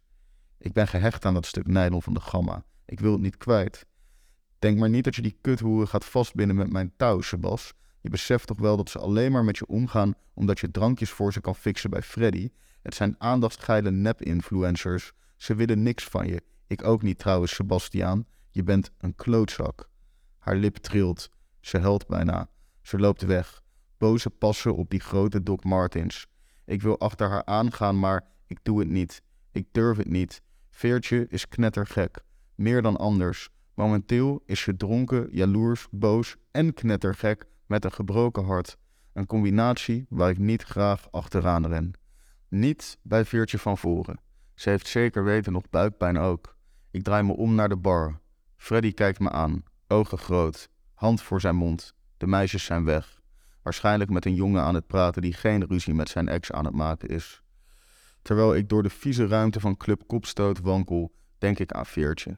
Ik ben gehecht aan dat stuk nijdel van de gamma. Ik wil het niet kwijt. Denk maar niet dat je die kuthoeren gaat vastbinden met mijn touw, Sebas. Je beseft toch wel dat ze alleen maar met je omgaan omdat je drankjes voor ze kan fixen bij Freddy. Het zijn aandachtgeile nep-influencers. Ze willen niks van je. Ik ook niet trouwens, Sebastiaan. Je bent een klootzak. Haar lip trilt. Ze helpt bijna. Ze loopt weg. Boze passen op die grote Doc Martens. Ik wil achter haar aangaan, maar ik doe het niet. Ik durf het niet. Veertje is knettergek. Meer dan anders. Momenteel is ze dronken, jaloers, boos en knettergek met een gebroken hart. Een combinatie waar ik niet graag achteraan ren. Niet bij Veertje van voren. Ze heeft zeker weten nog buikpijn ook. Ik draai me om naar de bar. Freddy kijkt me aan. Ogen groot, hand voor zijn mond. De meisjes zijn weg. Waarschijnlijk met een jongen aan het praten die geen ruzie met zijn ex aan het maken is. Terwijl ik door de vieze ruimte van Club Kopstoot wankel, denk ik aan Veertje.